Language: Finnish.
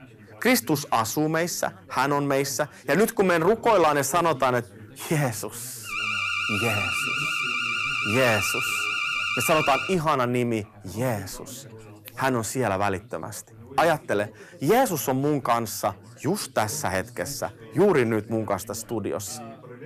Kristus asuu meissä, hän on meissä. Ja nyt kun me rukoillaan ja niin sanotaan, että Jeesus, Jeesus, Jeesus. Me sanotaan ihana nimi Jeesus. Hän on siellä välittömästi. Ajattele, Jeesus on mun kanssa just tässä hetkessä, juuri nyt mun kanssa tässä studiossa.